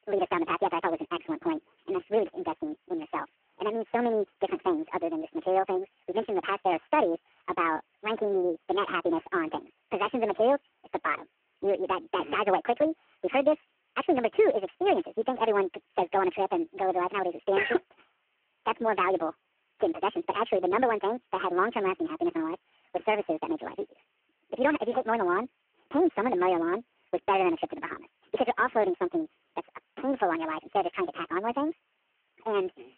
lead us down the path yet. That I thought was an excellent point, and that's really just investing in yourself. And that means so many different things other than just material things. We've mentioned in the past, there are studies about ranking the, the net happiness on things. Possessions and materials, it's the bottom. You, you, that that mm-hmm. dies away quickly. We've heard this. Actually, number two is experiences. You'd think everyone says go on a trip and go live your life and have all these experiences. That's more valuable in possessions but actually the number one thing that had long-term lasting happiness on a life was services that made your life easier if you don't have if you hate mowing the lawn paying someone to mow your lawn was better than a trip to the bahamas because you're offloading something that's painful on your life instead of just trying to tack on more things and